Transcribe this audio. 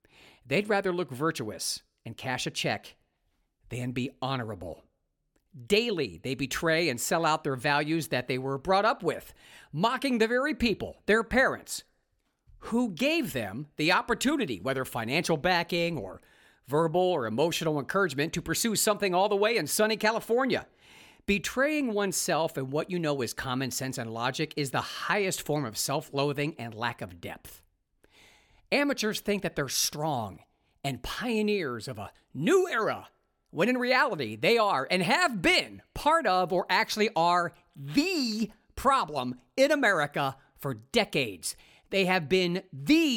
They'd rather look virtuous and cash a check than be honorable. Daily, they betray and sell out their values that they were brought up with, mocking the very people, their parents, who gave them the opportunity, whether financial backing or verbal or emotional encouragement, to pursue something all the way in sunny California. Betraying oneself and what you know is common sense and logic is the highest form of self loathing and lack of depth. Amateurs think that they're strong and pioneers of a new era. When in reality, they are and have been part of or actually are the problem in America for decades. They have been the